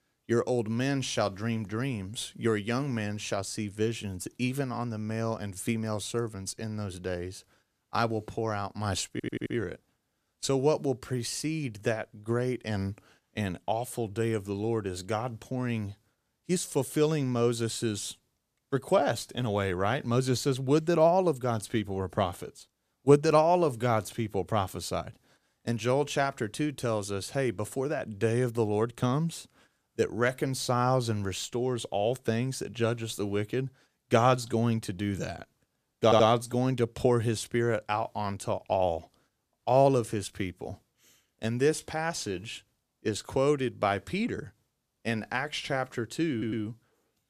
Your old men shall dream dreams. Your young men shall see visions, even on the male and female servants in those days. I will pour out my spirit. So, what will precede that great and, and awful day of the Lord is God pouring, he's fulfilling Moses' request in a way, right? Moses says, Would that all of God's people were prophets, would that all of God's people prophesied. And Joel chapter 2 tells us hey, before that day of the Lord comes that reconciles and restores all things that judges the wicked, God's going to do that. God's going to pour his spirit out onto all, all of his people. And this passage is quoted by Peter in Acts chapter 2